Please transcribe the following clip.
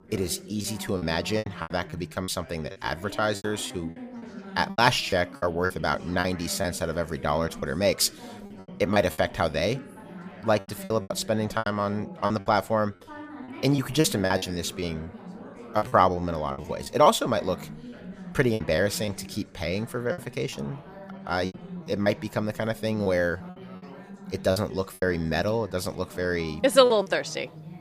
it is easy to imagine how that could become something that advertisers who at last check are worth about 90 cents out of every dollar twitter makes it might affect how they like to feel about spending time on on the platform and you could just imagine this being a problem in a lot of ways it also might look pretty embarrassing to keep paying for verification i it might become the kind of thing where it doesn't look very metal it doesn't look very it's a little thirsty